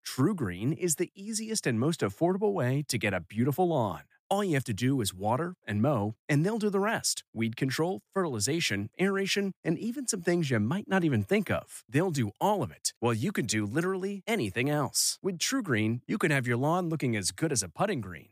True Green is the easiest and most affordable way to get a beautiful lawn all you have to do is water and mow and they'll do the rest weed control fertilization aeration and even some things you might not even think of they'll do all of it while well, you can do literally anything else with truegreen you can have your lawn looking as good as a putting green